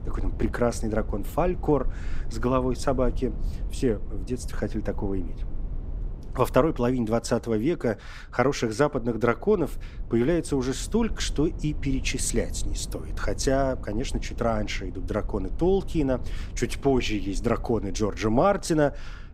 Такой там прекрасный дракон-фалькор с головой собаки. Все в детстве хотели такого иметь. Во второй половине 20 века хороших западных драконов появляется уже столько, что и перечислять не стоит. Хотя, конечно, чуть раньше идут драконы Толкина, чуть позже есть драконы Джорджа Мартина